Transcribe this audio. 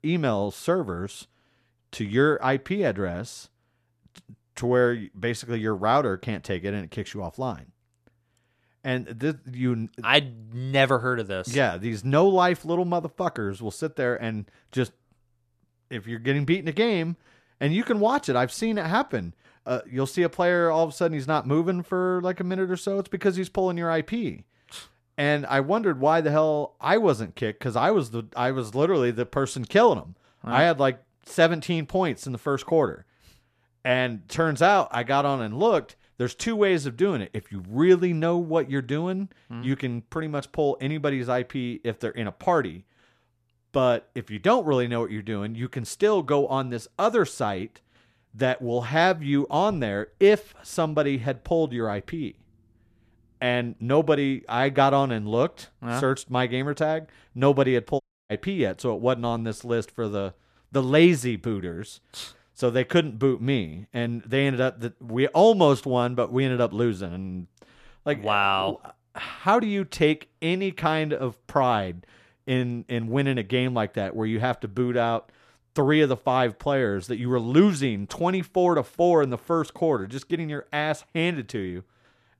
email servers to your ip address to where basically your router can't take it and it kicks you offline and this you i never heard of this yeah these no life little motherfuckers will sit there and just if you're getting beat in a game and you can watch it i've seen it happen uh, you'll see a player all of a sudden he's not moving for like a minute or so it's because he's pulling your ip and i wondered why the hell i wasn't kicked cuz i was the i was literally the person killing them right. i had like 17 points in the first quarter and turns out i got on and looked there's two ways of doing it if you really know what you're doing mm-hmm. you can pretty much pull anybody's ip if they're in a party but if you don't really know what you're doing you can still go on this other site that will have you on there if somebody had pulled your ip and nobody i got on and looked uh-huh. searched my gamertag nobody had pulled ip yet so it wasn't on this list for the, the lazy booters so they couldn't boot me and they ended up that we almost won but we ended up losing and like wow how do you take any kind of pride in in winning a game like that where you have to boot out three of the five players that you were losing 24 to 4 in the first quarter just getting your ass handed to you